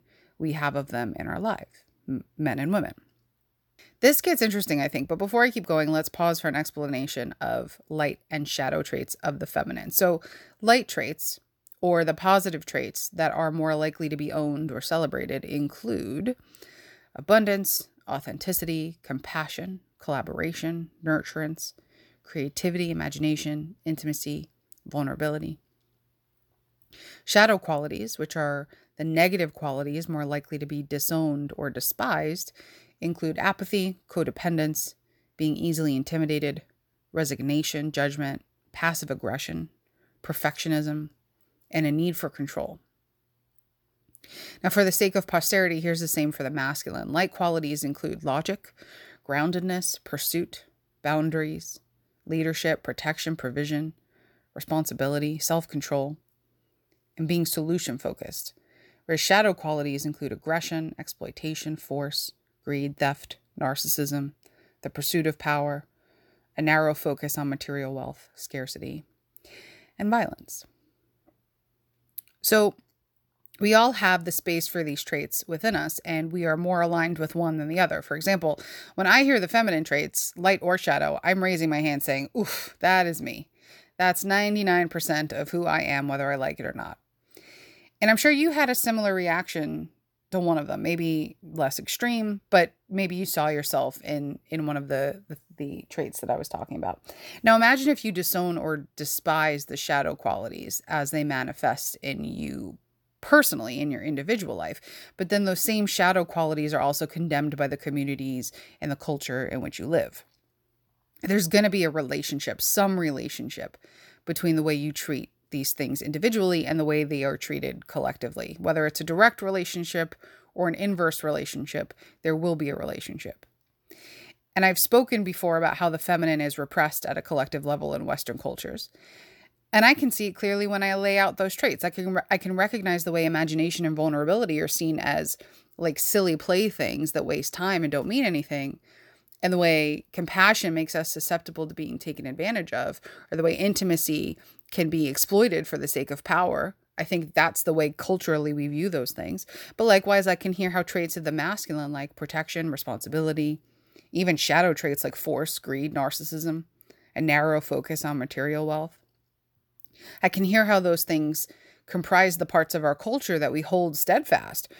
we have of them in our life. M- men and women this gets interesting i think but before i keep going let's pause for an explanation of light and shadow traits of the feminine so light traits or the positive traits that are more likely to be owned or celebrated include abundance authenticity compassion collaboration nurturance creativity imagination intimacy vulnerability shadow qualities which are the negative qualities more likely to be disowned or despised Include apathy, codependence, being easily intimidated, resignation, judgment, passive aggression, perfectionism, and a need for control. Now, for the sake of posterity, here's the same for the masculine. Light qualities include logic, groundedness, pursuit, boundaries, leadership, protection, provision, responsibility, self control, and being solution focused. Whereas shadow qualities include aggression, exploitation, force. Greed, theft, narcissism, the pursuit of power, a narrow focus on material wealth, scarcity, and violence. So, we all have the space for these traits within us, and we are more aligned with one than the other. For example, when I hear the feminine traits, light or shadow, I'm raising my hand saying, Oof, that is me. That's 99% of who I am, whether I like it or not. And I'm sure you had a similar reaction one of them maybe less extreme but maybe you saw yourself in in one of the, the the traits that i was talking about now imagine if you disown or despise the shadow qualities as they manifest in you personally in your individual life but then those same shadow qualities are also condemned by the communities and the culture in which you live there's going to be a relationship some relationship between the way you treat these things individually and the way they are treated collectively. Whether it's a direct relationship or an inverse relationship, there will be a relationship. And I've spoken before about how the feminine is repressed at a collective level in Western cultures, and I can see it clearly when I lay out those traits. I can re- I can recognize the way imagination and vulnerability are seen as like silly playthings that waste time and don't mean anything, and the way compassion makes us susceptible to being taken advantage of, or the way intimacy can be exploited for the sake of power. I think that's the way culturally we view those things. But likewise I can hear how traits of the masculine like protection, responsibility, even shadow traits like force, greed, narcissism, and narrow focus on material wealth. I can hear how those things comprise the parts of our culture that we hold steadfast.